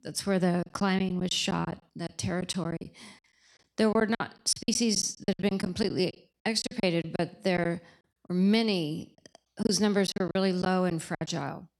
that's where the climbing was shot that territory there were not species that had been completely extirpated, but there were many whose numbers were really low and fragile.